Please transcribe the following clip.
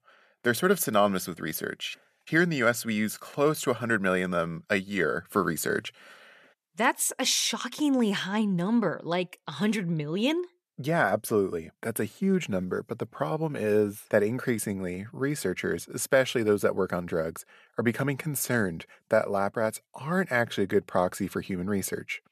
They're sort of synonymous with research. Here in the US we use close to 100 million of them a year for research. That's a shockingly high number. Like 100 million? Yeah, absolutely. That's a huge number, but the problem is that increasingly researchers, especially those that work on drugs, are becoming concerned that lab rats aren't actually a good proxy for human research.